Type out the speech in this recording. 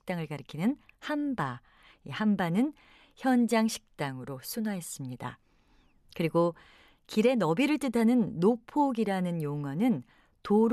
가리키는 한바 한바는 현장 식당으로 순화했습니다 그리고 길의 너비를 뜻하는 노폭이라는 용어는